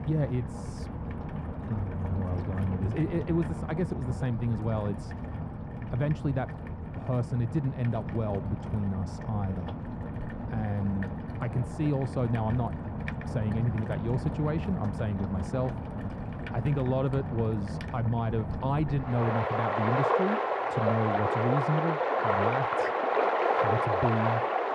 yeah, it's I don't even know where I was going with this. It, it, it was this, I guess it was the same thing as well. It's eventually that person it didn't end up well between us either and i can see also now i'm not saying anything about your situation i'm saying with myself i think a lot of it was i might have i didn't know enough about the industry to know what's reasonable how to act how to be